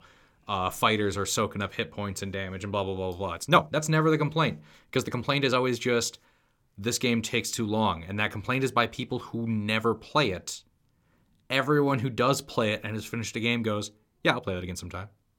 Uh, fighters are soaking up hit points and damage and blah blah blah blah. It's, no, that's never the complaint because the complaint is always just this game takes too long. And that complaint is by people who never play it. Everyone who does play it and has finished a game goes, "Yeah, I'll play that again sometime."